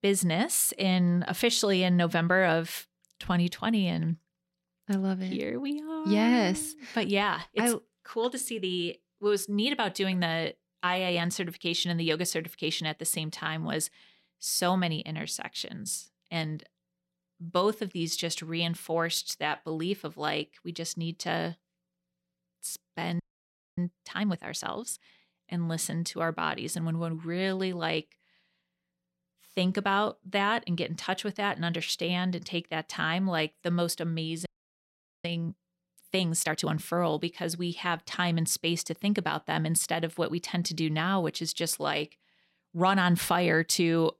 business in officially in november of 2020 and i love it here we are yes but yeah it's I, cool to see the what was neat about doing the ian certification and the yoga certification at the same time was so many intersections and both of these just reinforced that belief of like we just need to spend time with ourselves and listen to our bodies. And when we really like think about that and get in touch with that and understand and take that time, like the most amazing things start to unfurl because we have time and space to think about them instead of what we tend to do now, which is just like run on fire to